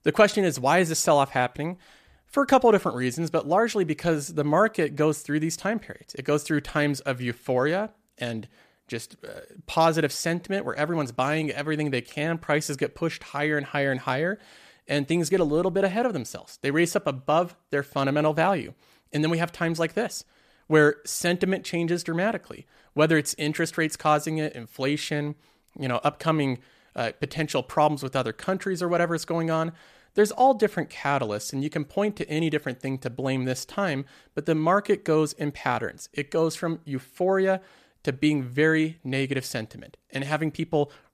the question is why is this sell off happening? For a couple of different reasons, but largely because the market goes through these time periods. It goes through times of euphoria and just uh, positive sentiment where everyone's buying everything they can prices get pushed higher and higher and higher and things get a little bit ahead of themselves they race up above their fundamental value and then we have times like this where sentiment changes dramatically whether it's interest rates causing it inflation you know upcoming uh, potential problems with other countries or whatever is going on there's all different catalysts and you can point to any different thing to blame this time but the market goes in patterns it goes from euphoria to being very negative sentiment and having people